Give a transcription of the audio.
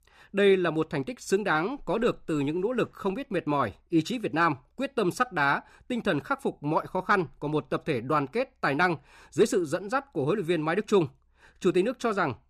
Đây là một thành tích xứng đáng có được từ những nỗ lực không biết mệt mỏi, ý chí Việt Nam, quyết tâm sắt đá, tinh thần khắc phục mọi khó khăn của một tập thể đoàn kết tài năng dưới sự dẫn dắt của huấn luyện viên Mai Đức Chung. Chủ tịch nước cho rằng